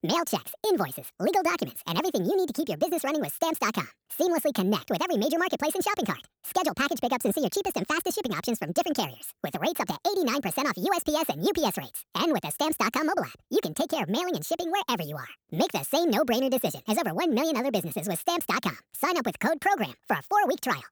Mail checks, invoices, legal documents, and everything you need to keep your business running with Stamps.com seamlessly connect with every major marketplace and shopping cart. Schedule package pickups and see your cheapest and fastest shipping options from different carriers. With rates up to 89% off USPS and UPS rates. And with the Stamps.com mobile app, you can take care of mailing and shipping wherever you are. Make the same no brainer decision as over 1 million other businesses with Stamps.com. Sign up with Code Program for a four week trial,